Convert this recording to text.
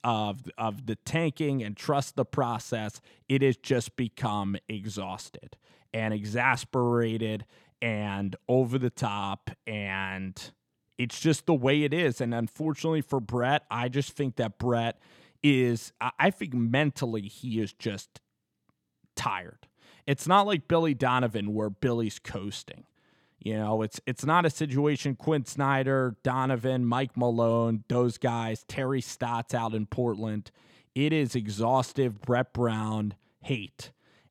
of of the tanking and trust the process it has just become exhausted and exasperated and over the top and it's just the way it is and unfortunately for Brett I just think that Brett is I think mentally he is just tired it's not like Billy Donovan where Billy's coasting you know it's it's not a situation Quint Snyder, Donovan, Mike Malone, those guys, Terry Stotts out in Portland. It is exhaustive Brett Brown hate.